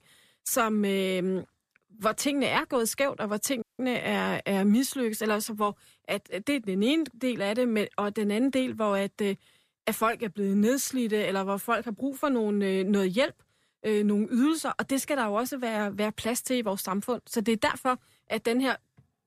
som, øh, hvor tingene er gået skævt, og hvor tingene er, er mislykkes eller så hvor at, at det er den ene del af det, og den anden del, hvor at at folk er blevet nedslidte, eller hvor folk har brug for nogle, øh, noget hjælp, øh, nogle ydelser, og det skal der jo også være, være plads til i vores samfund. Så det er derfor, at den her...